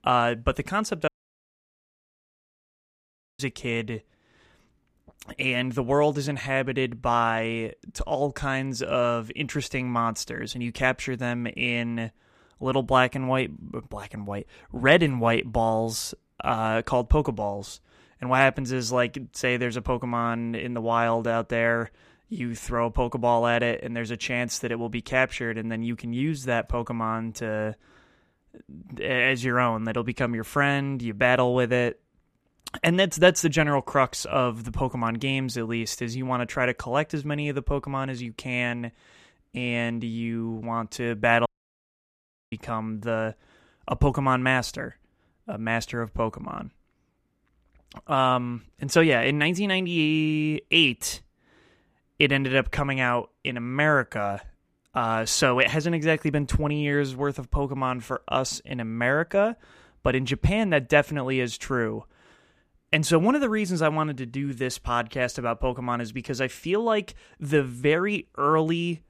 but the concept of is a kid and the world is inhabited by all kinds of interesting monsters and you capture them in little black and white, black and white, red and white balls uh, called pokeballs. and what happens is like, say there's a pokemon in the wild out there you throw a pokeball at it and there's a chance that it will be captured and then you can use that pokemon to as your own that'll become your friend, you battle with it. And that's that's the general crux of the pokemon games at least is you want to try to collect as many of the pokemon as you can and you want to battle become the a pokemon master, a master of pokemon. Um, and so yeah, in 1998 it ended up coming out in America. Uh, so it hasn't exactly been 20 years worth of Pokemon for us in America, but in Japan, that definitely is true. And so, one of the reasons I wanted to do this podcast about Pokemon is because I feel like the very early